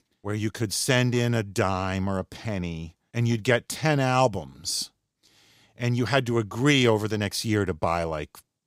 where you could send in a dime or a penny and you'd get 10 albums and you had to agree over the next year to buy like